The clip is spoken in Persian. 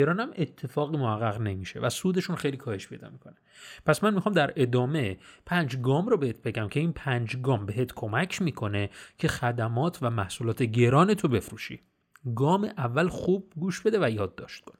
اتفاق محقق نمیشه و سودشون خیلی کاهش پیدا میکنه پس من میخوام در ادامه پنج گام رو بهت بگم که این پنج گام بهت کمک میکنه که خدمات و محصولات گران تو بفروشی گام اول خوب گوش بده و یادداشت کن